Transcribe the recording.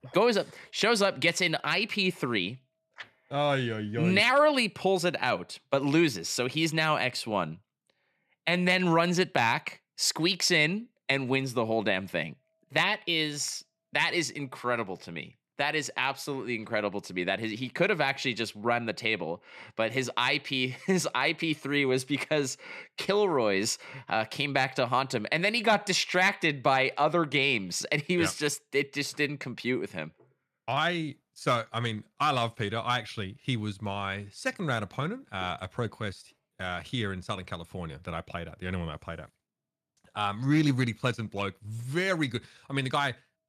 goes up shows up gets an ip3 ay, ay, ay. narrowly pulls it out but loses so he's now x1 and then runs it back squeaks in and wins the whole damn thing that is that is incredible to me that is absolutely incredible to me. That his, he could have actually just run the table, but his IP his IP three was because Kilroy's uh, came back to haunt him, and then he got distracted by other games, and he was yeah. just it just didn't compute with him. I so I mean I love Peter. I actually he was my second round opponent uh, a ProQuest uh, here in Southern California that I played at the only one I played at. Um, really really pleasant bloke. Very good. I mean the guy